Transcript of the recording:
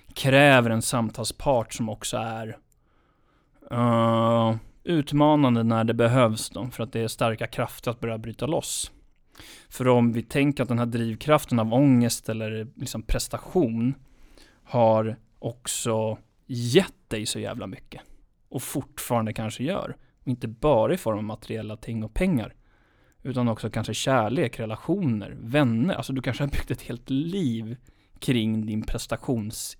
kräver en samtalspart som också är uh, utmanande när det behövs då för att det är starka krafter att börja bryta loss. För om vi tänker att den här drivkraften av ångest eller liksom prestation har också gett dig så jävla mycket och fortfarande kanske gör, inte bara i form av materiella ting och pengar, utan också kanske kärlek, relationer, vänner, alltså du kanske har byggt ett helt liv kring din